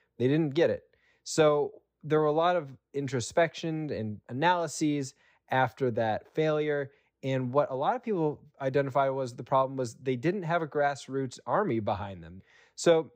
They didn't get it. So there were a lot of introspection and analyses after that failure. And what a lot of people identified was the problem was they didn't have a grassroots army behind them. So